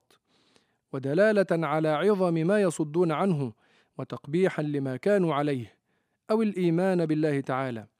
ودلاله على عظم ما يصدون عنه وتقبيحا لما كانوا عليه او الايمان بالله تعالى